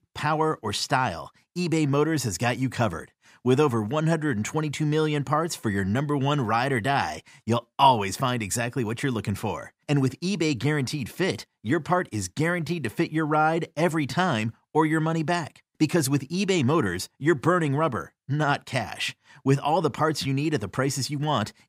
power, or style, eBay Motors has got you covered. With over 122 million parts for your number one ride or die, you'll always find exactly what you're looking for. And with eBay Guaranteed Fit, your part is guaranteed to fit your ride every time or your money back. Because with eBay Motors, you're burning rubber, not cash. With all the parts you need at the prices you want,